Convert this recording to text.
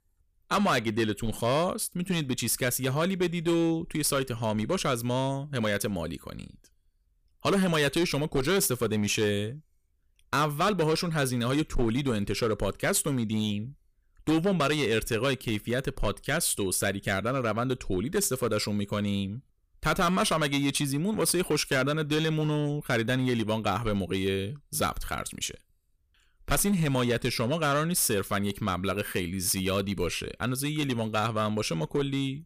اما اگه دلتون خواست میتونید به چیزکس یه حالی بدید و توی سایت هامی باش از ما حمایت مالی کنید. حالا حمایت های شما کجا استفاده میشه؟ اول باهاشون هزینه های تولید و انتشار پادکست رو میدیم دوم برای ارتقای کیفیت پادکست و سری کردن روند تولید استفادهشون میکنیم تتمش هم اگه یه چیزیمون واسه خوش کردن دلمون و خریدن یه لیوان قهوه موقعی ضبط خرج میشه پس این حمایت شما قرار نیست صرفا یک مبلغ خیلی زیادی باشه اندازه یه لیوان قهوه هم باشه ما کلی